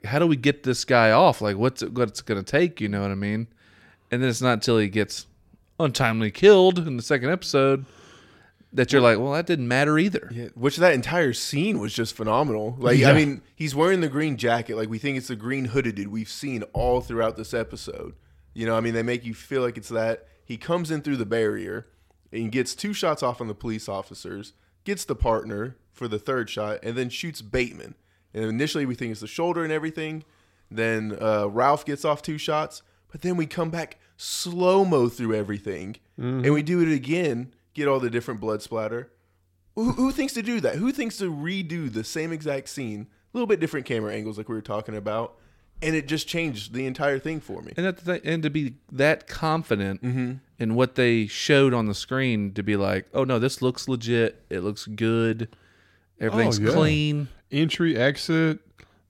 how do we get this guy off like what's it, it going to take you know what i mean and then it's not until he gets untimely killed in the second episode that you're like well that didn't matter either yeah, which that entire scene was just phenomenal like yeah. i mean he's wearing the green jacket like we think it's the green hooded dude we've seen all throughout this episode you know i mean they make you feel like it's that he comes in through the barrier and gets two shots off on the police officers gets the partner for the third shot, and then shoots Bateman. And initially, we think it's the shoulder and everything. Then uh, Ralph gets off two shots, but then we come back slow mo through everything mm-hmm. and we do it again, get all the different blood splatter. Who, who thinks to do that? Who thinks to redo the same exact scene, a little bit different camera angles like we were talking about, and it just changed the entire thing for me? And, at the, and to be that confident mm-hmm. in what they showed on the screen to be like, oh no, this looks legit, it looks good. Everything's oh, yeah. clean. Entry, exit,